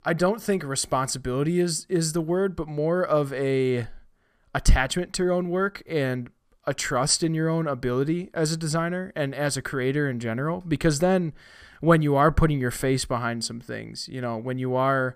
I don't think responsibility is is the word but more of a attachment to your own work and a trust in your own ability as a designer and as a creator in general because then when you are putting your face behind some things you know when you are